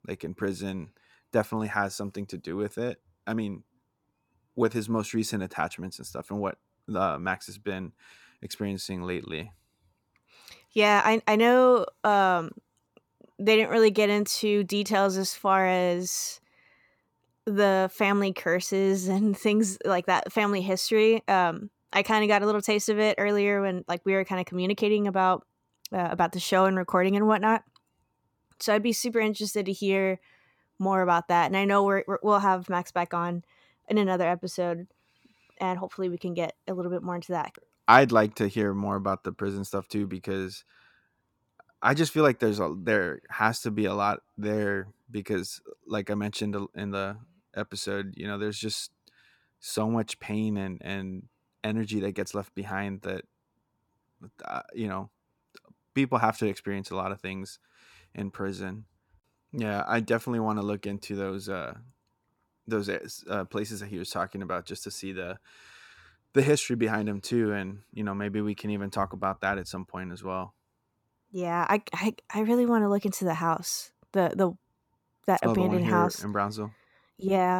like in prison definitely has something to do with it. I mean, with his most recent attachments and stuff, and what uh, Max has been experiencing lately. Yeah, I I know. Um they didn't really get into details as far as the family curses and things like that family history um, i kind of got a little taste of it earlier when like we were kind of communicating about uh, about the show and recording and whatnot so i'd be super interested to hear more about that and i know we're, we'll have max back on in another episode and hopefully we can get a little bit more into that i'd like to hear more about the prison stuff too because I just feel like there's a there has to be a lot there because, like I mentioned in the episode, you know, there's just so much pain and, and energy that gets left behind that you know people have to experience a lot of things in prison. Yeah, I definitely want to look into those uh, those uh, places that he was talking about just to see the the history behind him too, and you know, maybe we can even talk about that at some point as well. Yeah, I, I I really want to look into the house, the the that oh, abandoned the house in Brownsville. Yeah,